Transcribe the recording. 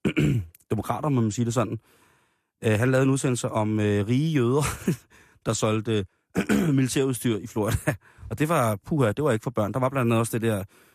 Demokrater, man må man sige det sådan. Uh, han lavede en udsendelse om uh, rige jøder, der solgte militærudstyr i Florida. Og det var puha, det var ikke for børn. Der var blandt andet også det der uh,